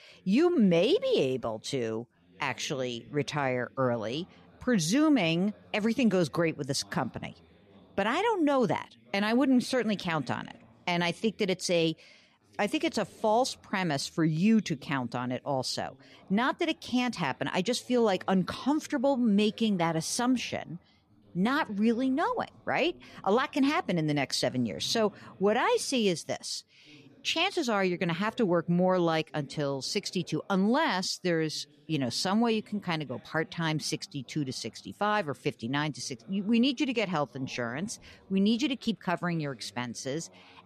you may be able to actually retire early presuming everything goes great with this company but i don't know that and i wouldn't certainly count on it and i think that it's a i think it's a false premise for you to count on it also not that it can't happen i just feel like uncomfortable making that assumption not really knowing right a lot can happen in the next seven years so what i see is this chances are you're going to have to work more like until 62 unless there's you know some way you can kind of go part-time 62 to 65 or 59 to 60 we need you to get health insurance we need you to keep covering your expenses